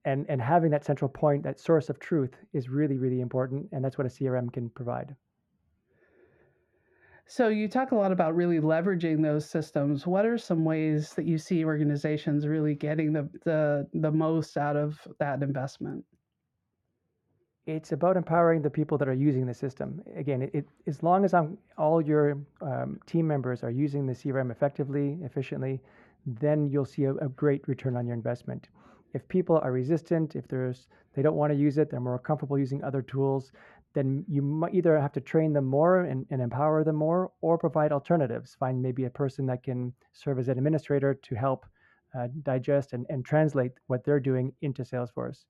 and and having that central point that source of truth is really really important and that's what a crm can provide so you talk a lot about really leveraging those systems what are some ways that you see organizations really getting the the, the most out of that investment it's about empowering the people that are using the system again it, it, as long as I'm, all your um, team members are using the crm effectively efficiently then you'll see a, a great return on your investment if people are resistant if there's, they don't want to use it they're more comfortable using other tools then you might either have to train them more and, and empower them more or provide alternatives find maybe a person that can serve as an administrator to help uh, digest and, and translate what they're doing into salesforce